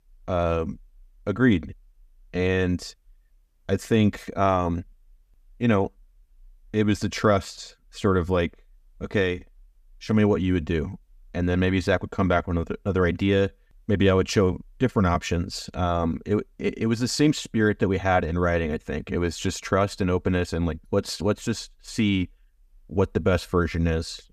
um, agreed and i think um, you know it was the trust sort of like okay show me what you would do and then maybe zach would come back with another, another idea maybe i would show different options Um, it, it, it was the same spirit that we had in writing i think it was just trust and openness and like let's let's just see what the best version is